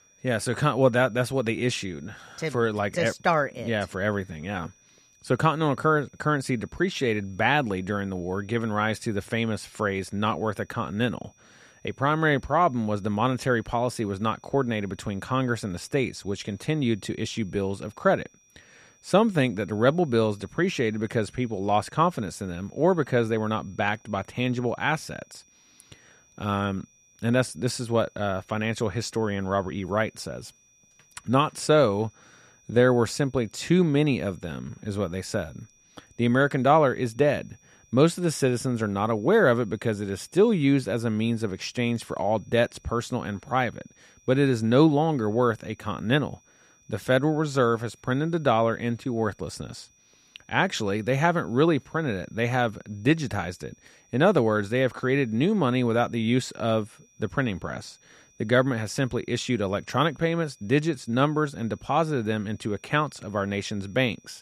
Yeah, so con- well, that that's what they issued to, for, like, to e- start e- it. Yeah, for everything. Yeah. yeah. So continental cur- currency depreciated badly during the war, giving rise to the famous phrase, not worth a continental. A primary problem was the monetary policy was not coordinated between Congress and the states, which continued to issue bills of credit. Some think that the rebel bills depreciated because people lost confidence in them or because they were not backed by tangible assets. Um, and that's, this is what uh, financial historian Robert E. Wright says Not so, there were simply too many of them, is what they said. The American dollar is dead. Most of the citizens are not aware of it because it is still used as a means of exchange for all debts, personal and private, but it is no longer worth a continental. The Federal Reserve has printed the dollar into worthlessness. Actually, they haven't really printed it, they have digitized it. In other words, they have created new money without the use of the printing press. The government has simply issued electronic payments, digits, numbers, and deposited them into accounts of our nation's banks.